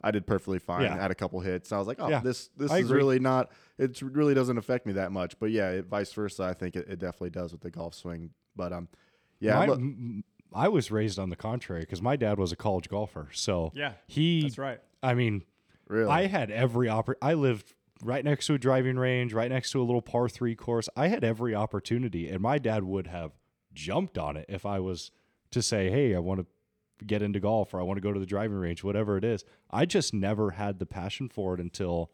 I did perfectly fine yeah. I had a couple of hits so I was like oh yeah. this this I is agree. really not it really doesn't affect me that much but yeah it, vice versa I think it, it definitely does with the golf swing but um yeah my, I'm lo- m- I was raised on the contrary because my dad was a college golfer so yeah he that's right I mean really? I had every opportunity I lived right next to a driving range right next to a little par three course I had every opportunity and my dad would have jumped on it if I was to say hey I want to get into golf or I want to go to the driving range whatever it is I just never had the passion for it until